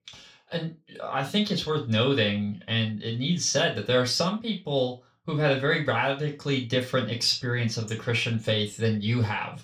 And I think it's worth noting, and it needs said, that there are some people who've had a very radically different experience of the Christian faith than you have,